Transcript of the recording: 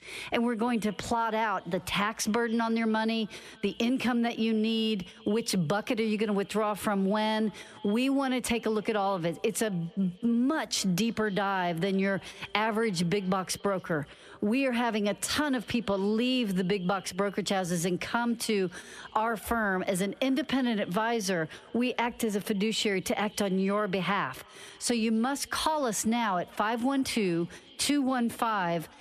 and we're going to plot out the tax burden on your money, the income that you need, which bucket are you going to withdraw from when. We want to take a look at all of it. It's a much deeper dive than your average big box broker. We are having a ton of people leave the big box brokerage houses and come to our firm as an independent advisor. We act as a fiduciary to act on your behalf. So you must call us now at 512